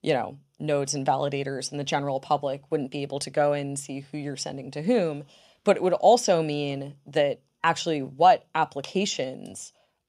you know nodes and validators and the general public wouldn't be able to go in and see who you're sending to whom but it would also mean that actually what applications